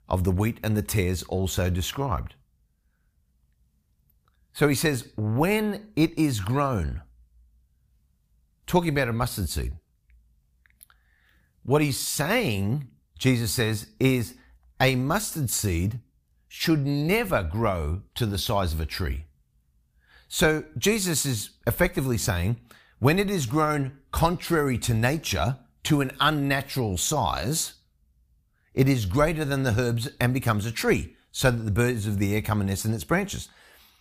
of the wheat and the tares also described. So he says, when it is grown, talking about a mustard seed, what he's saying, Jesus says, is a mustard seed should never grow to the size of a tree. So Jesus is effectively saying when it is grown contrary to nature to an unnatural size, it is greater than the herbs and becomes a tree so that the birds of the air come and nest in its branches.